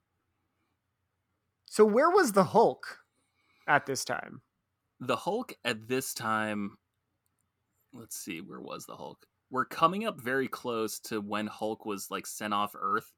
So where was the Hulk at this time? The Hulk at this time. Let's see where was the Hulk. We're coming up very close to when Hulk was like sent off Earth,